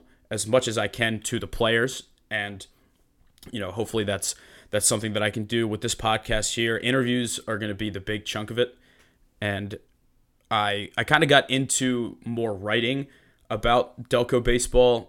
as much as i can to the players and you know hopefully that's that's something that I can do with this podcast here. Interviews are going to be the big chunk of it. And I I kind of got into more writing about Delco baseball